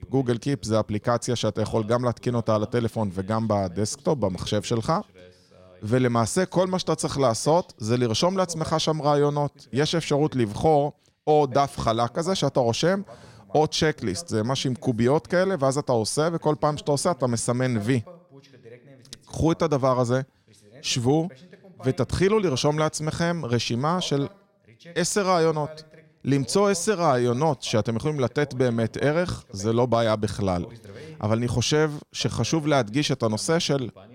גוגל קיפ זה אפליקציה שאתה יכול גם להתקין אותה על הטלפון וגם בדסקטופ, במחשב שלך. ולמעשה, כל מה שאתה צריך לעשות זה לרשום לעצמך שם רעיונות. יש אפשרות לבחור. או דף חלק כזה שאתה רושם, או צ'קליסט. זה משהו עם קוביות כאלה, ואז אתה עושה, וכל פעם שאתה עושה אתה מסמן וי. קחו את הדבר הזה, שבו, ותתחילו לרשום לעצמכם רשימה של עשר רעיונות. למצוא עשר רעיונות שאתם יכולים לתת באמת ערך, זה לא בעיה בכלל. אבל אני חושב שחשוב להדגיש את הנושא של